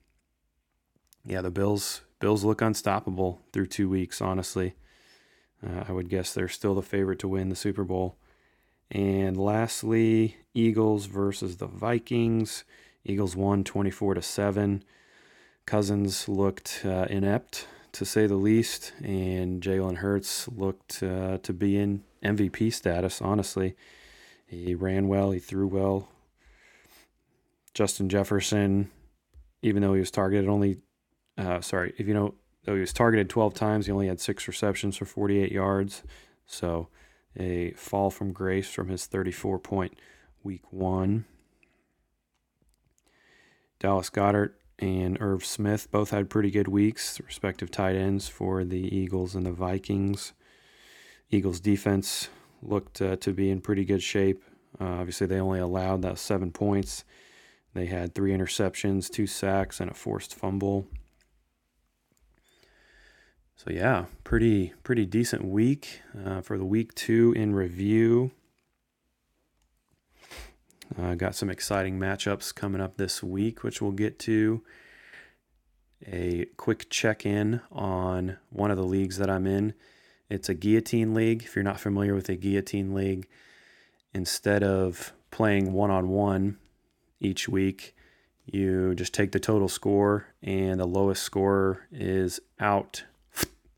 Yeah, the Bills Bills look unstoppable through 2 weeks, honestly. Uh, I would guess they're still the favorite to win the Super Bowl. And lastly, Eagles versus the Vikings. Eagles won 24 to 7. Cousins looked uh, inept to say the least, and Jalen Hurts looked uh, to be in MVP status, honestly. He ran well, he threw well. Justin Jefferson even though he was targeted only, uh, sorry, if you know, though he was targeted 12 times, he only had six receptions for 48 yards. So a fall from grace from his 34 point week one. Dallas Goddard and Irv Smith both had pretty good weeks, respective tight ends for the Eagles and the Vikings. Eagles defense looked uh, to be in pretty good shape. Uh, obviously, they only allowed that seven points. They had three interceptions, two sacks, and a forced fumble. So yeah, pretty pretty decent week uh, for the week two in review. I uh, got some exciting matchups coming up this week, which we'll get to. A quick check in on one of the leagues that I'm in. It's a guillotine league. If you're not familiar with a guillotine league, instead of playing one on one each week you just take the total score and the lowest score is out,